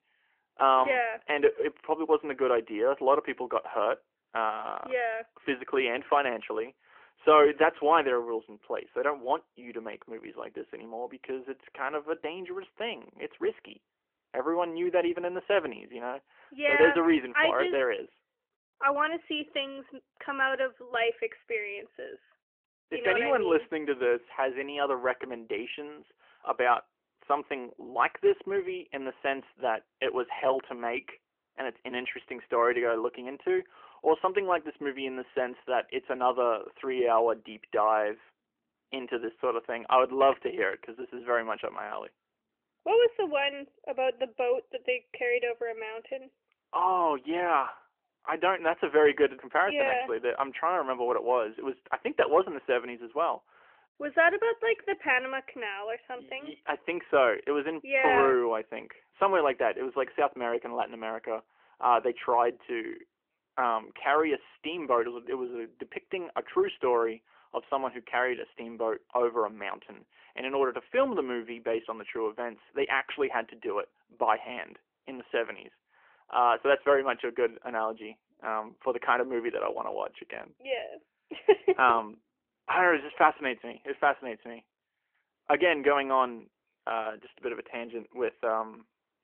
Um yeah. and it, it probably wasn't a good idea. A lot of people got hurt. Uh yeah. physically and financially. So that's why there are rules in place. They don't want you to make movies like this anymore because it's kind of a dangerous thing. It's risky. Everyone knew that even in the 70s, you know. Yeah, so there's a reason for just, it there is. I want to see things come out of life experiences. You if anyone I mean? listening to this has any other recommendations about something like this movie in the sense that it was hell to make and it's an interesting story to go looking into or something like this movie in the sense that it's another 3-hour deep dive into this sort of thing i would love to hear it cuz this is very much up my alley what was the one about the boat that they carried over a mountain oh yeah i don't that's a very good comparison yeah. actually that i'm trying to remember what it was it was i think that was in the 70s as well was that about, like, the Panama Canal or something? Y- I think so. It was in yeah. Peru, I think. Somewhere like that. It was, like, South America and Latin America. Uh, they tried to um, carry a steamboat. It was, a- it was a- depicting a true story of someone who carried a steamboat over a mountain. And in order to film the movie based on the true events, they actually had to do it by hand in the 70s. Uh, so, that's very much a good analogy um, for the kind of movie that I want to watch again. Yeah. um... I don't know, it just fascinates me. It fascinates me. Again, going on uh, just a bit of a tangent with um,